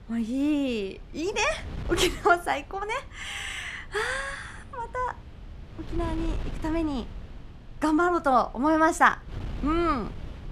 美味しい,いいね沖縄最高ね。あ 、また沖縄に行くために頑張ろうと思いました。うん